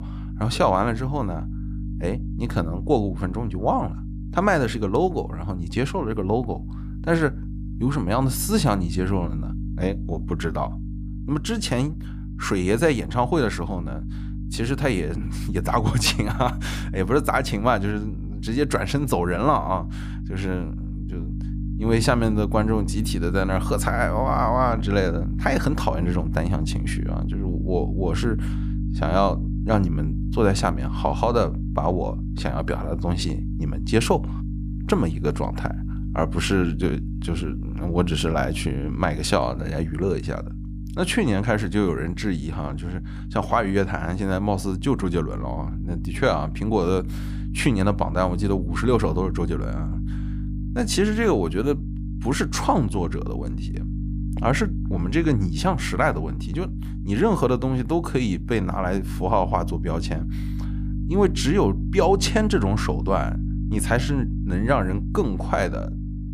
，然后笑完了之后呢，哎，你可能过个五分钟你就忘了。他卖的是一个 logo，然后你接受了这个 logo，但是有什么样的思想你接受了呢？哎，我不知道。那么之前水爷在演唱会的时候呢，其实他也也砸过琴啊，也不是砸琴吧，就是直接转身走人了啊，就是就因为下面的观众集体的在那儿喝彩哇哇之类的，他也很讨厌这种单向情绪啊，就是我我是。想要让你们坐在下面，好好的把我想要表达的东西，你们接受这么一个状态，而不是就就是我只是来去卖个笑，大家娱乐一下的。那去年开始就有人质疑哈，就是像华语乐坛现在貌似就周杰伦了啊。那的确啊，苹果的去年的榜单我记得五十六首都是周杰伦啊。那其实这个我觉得不是创作者的问题。而是我们这个拟像时代的问题，就你任何的东西都可以被拿来符号化做标签，因为只有标签这种手段，你才是能让人更快的